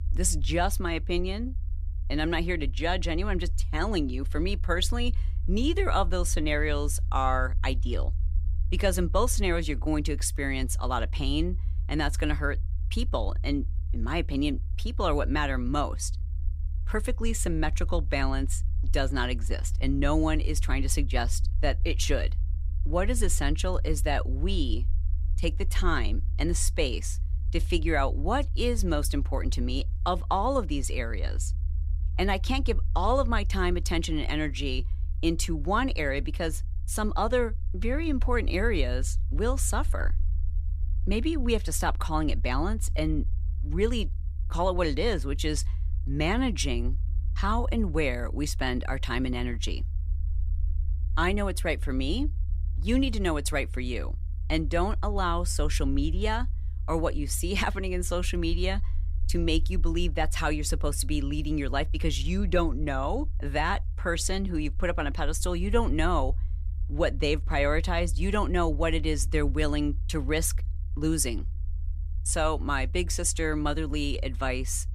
this is just my opinion. And I'm not here to judge anyone. I'm just telling you, for me personally, neither of those scenarios are ideal. Because in both scenarios, you're going to experience a lot of pain and that's going to hurt people. And in my opinion, people are what matter most. Perfectly symmetrical balance does not exist, and no one is trying to suggest that it should. What is essential is that we take the time and the space to figure out what is most important to me of all of these areas. And I can't give all of my time, attention, and energy into one area because some other very important areas will suffer. Maybe we have to stop calling it balance and really call it what it is, which is. Managing how and where we spend our time and energy. I know it's right for me. You need to know what's right for you. And don't allow social media or what you see happening in social media to make you believe that's how you're supposed to be leading your life because you don't know that person who you've put up on a pedestal, you don't know what they've prioritized, you don't know what it is they're willing to risk losing. So, my big sister motherly advice